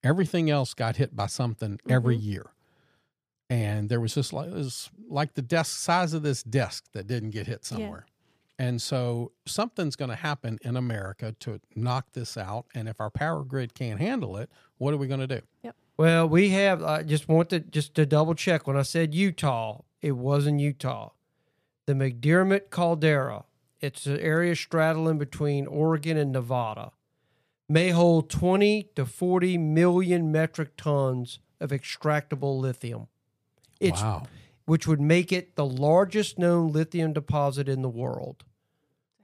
Everything else got hit by something every mm-hmm. year. And there was just like, it was like the desk size of this desk that didn't get hit somewhere. Yeah. And so something's going to happen in America to knock this out. And if our power grid can't handle it, what are we going to do? Yep. Well, we have, I just want just to double check. When I said Utah, it wasn't Utah. The McDermott Caldera, it's an area straddling between Oregon and Nevada may hold 20 to 40 million metric tons of extractable lithium wow. which would make it the largest known lithium deposit in the world